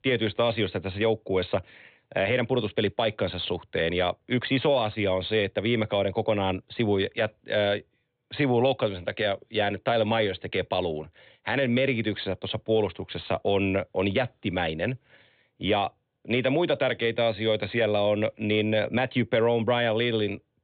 tietyistä asioista tässä joukkueessa heidän paikkansa suhteen. Ja yksi iso asia on se, että viime kauden kokonaan sivu, jät, äh, sivuun loukkaamisen sivuun takia jäänyt Tyler Myers tekee paluun. Hänen merkityksensä tuossa puolustuksessa on, on jättimäinen. Ja niitä muita tärkeitä asioita siellä on, niin Matthew Perron, Brian Lillin